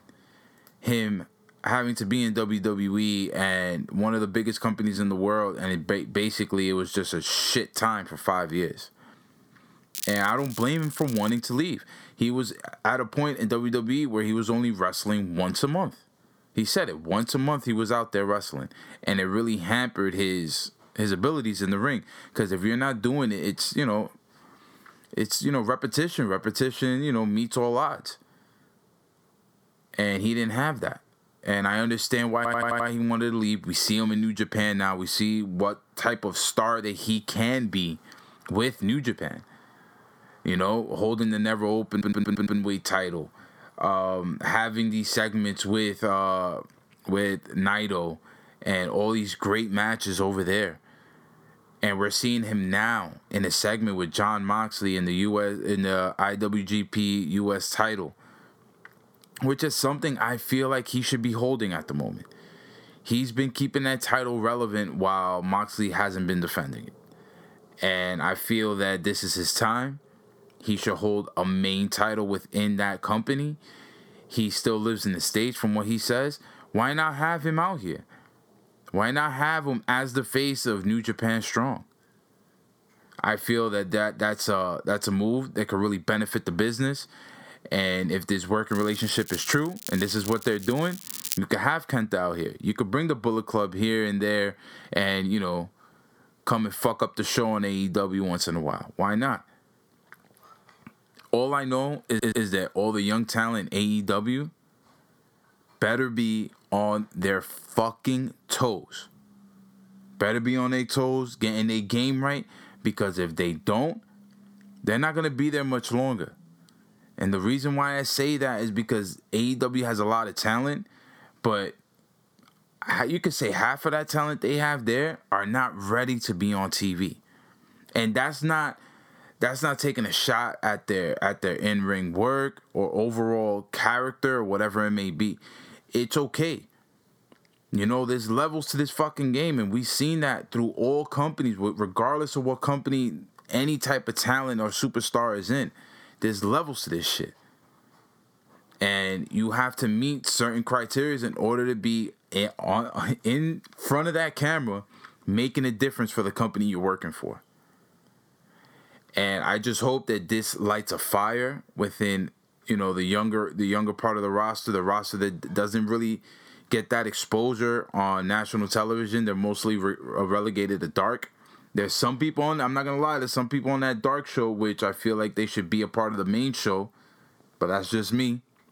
Him Having to be in WWE and one of the biggest companies in the world, and it basically it was just a shit time for five years. And I don't blame him for wanting to leave. He was at a point in WWE where he was only wrestling once a month. He said it once a month he was out there wrestling, and it really hampered his his abilities in the ring because if you're not doing it, it's you know, it's you know, repetition, repetition, you know, meets all odds. And he didn't have that and i understand why he wanted to leave we see him in new japan now we see what type of star that he can be with new japan you know holding the never open weight title um, having these segments with uh, with naito and all these great matches over there and we're seeing him now in a segment with john moxley in the US, in the iwgp us title which is something i feel like he should be holding at the moment he's been keeping that title relevant while moxley hasn't been defending it and i feel that this is his time he should hold a main title within that company he still lives in the states from what he says why not have him out here why not have him as the face of new japan strong i feel that, that that's a that's a move that could really benefit the business and if this working relationship is true and this is what they're doing you could have Kenta out here. You could bring the Bullet Club here and there and, you know, come and fuck up the show on AEW once in a while. Why not? All I know is that all the young talent in AEW better be on their fucking toes. Better be on their toes, getting their game right, because if they don't, they're not going to be there much longer. And the reason why I say that is because AEW has a lot of talent but you could say half of that talent they have there are not ready to be on TV and that's not that's not taking a shot at their at their in-ring work or overall character or whatever it may be it's okay you know there's levels to this fucking game and we've seen that through all companies regardless of what company any type of talent or superstar is in there's levels to this shit and you have to meet certain criterias in order to be in front of that camera making a difference for the company you're working for. And I just hope that this lights a fire within, you know, the younger the younger part of the roster, the roster that doesn't really get that exposure on national television. They're mostly re- relegated to dark. There's some people on, I'm not going to lie, there's some people on that dark show which I feel like they should be a part of the main show, but that's just me